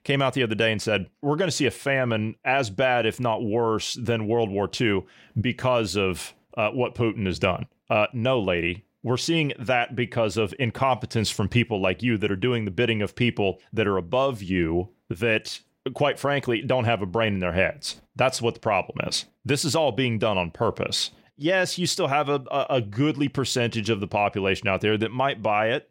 came out the other day and said we're going to see a famine as bad, if not worse, than World War II because of uh, what Putin has done. Uh, no, lady, we're seeing that because of incompetence from people like you that are doing the bidding of people that are above you that quite frankly don't have a brain in their heads that's what the problem is this is all being done on purpose yes you still have a, a goodly percentage of the population out there that might buy it